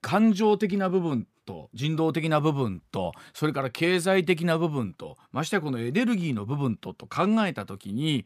感情的な部分と人道的な部分とそれから経済的な部分とましてやエネルギーの部分と,と考えた時に